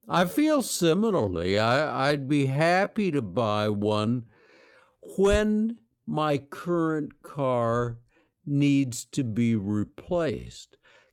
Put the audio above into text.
I feel similarly. I'd be happy to buy one. When my current car needs to be replaced.